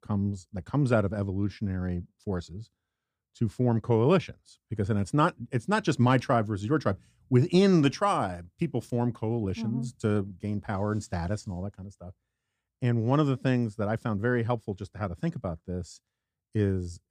comes that comes out of evolutionary forces to form coalitions because and it's not it's not just my tribe versus your tribe within the tribe people form coalitions mm-hmm. to gain power and status and all that kind of stuff and one of the things that I found very helpful just to how to think about this is